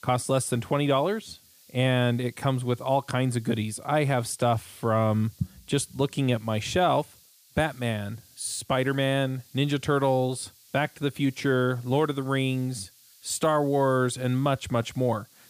costs less than $20 and it comes with all kinds of goodies. I have stuff from just looking at my shelf, Batman, Spider-Man, Ninja Turtles, Back to the Future, Lord of the Rings, Star Wars, and much, much more.